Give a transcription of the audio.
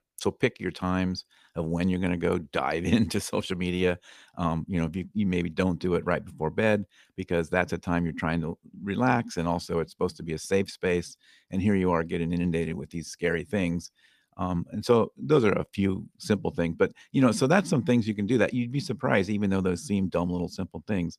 so pick your times of when you're going to go dive into social media. Um, you know, if you, you maybe don't do it right before bed because that's a time you're trying to relax. And also, it's supposed to be a safe space. And here you are getting inundated with these scary things. Um, and so, those are a few simple things. But, you know, so that's some things you can do that you'd be surprised, even though those seem dumb little simple things,